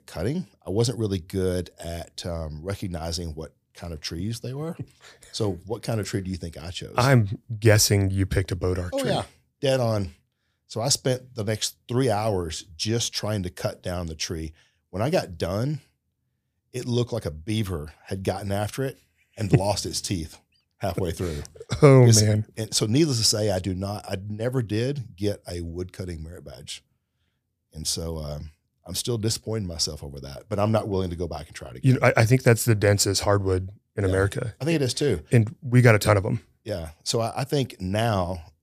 cutting. I wasn't really good at um, recognizing what. Kind of trees they were. So, what kind of tree do you think I chose? I'm guessing you picked a Bodart oh, tree. Oh, yeah, dead on. So, I spent the next three hours just trying to cut down the tree. When I got done, it looked like a beaver had gotten after it and lost its teeth halfway through. Oh, it's, man. And so, needless to say, I do not, I never did get a woodcutting merit badge. And so, um, i'm still disappointed myself over that but i'm not willing to go back and try to get you know, it. I, I think that's the densest hardwood in yeah. america i think it is too and we got a ton of them yeah so I, I think now